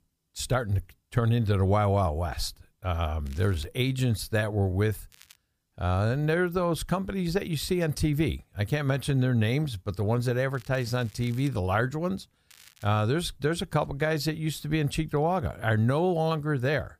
starting to turn into the Wild Wild West. Um, there's agents that were with, uh, and there are those companies that you see on TV. I can't mention their names, but the ones that advertise on TV, the large ones, uh, there's, there's a couple guys that used to be in Chictawaga, are no longer there.